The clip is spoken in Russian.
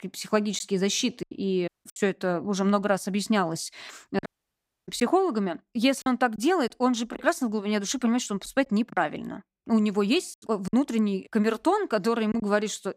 психологические защиты, и все это уже много раз объяснялось разными хорошими психологами. Если он так делает, он же прекрасно в глубине души понимает, что он поступает неправильно. У него есть внутренний камертон, который ему говорит, что